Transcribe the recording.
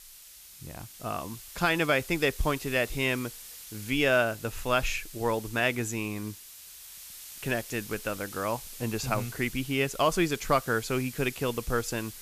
Yeah. Um, kind of. I think they pointed at him via the Flesh World magazine. Connected with the other girl and just how mm-hmm. creepy he is. Also, he's a trucker, so he could have killed the person